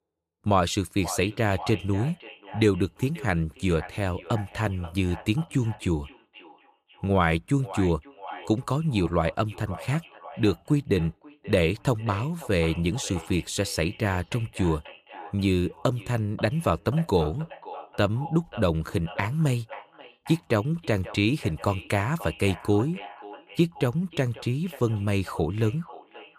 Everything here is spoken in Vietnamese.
Mọi sự việc xảy ra trên núi đều được tiến hành dựa theo âm thanh như tiếng chuông chùa. Ngoài chuông chùa, cũng có nhiều loại âm thanh khác được quy định để thông báo về những sự việc sẽ xảy ra trong chùa như âm thanh đánh vào tấm cổ, tấm đúc đồng hình án mây, chiếc trống trang trí hình con cá và cây cối, chiếc trống trang trí vân mây khổ lớn,